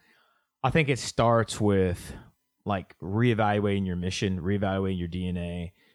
I think it starts with like reevaluating your mission, reevaluating your DNA,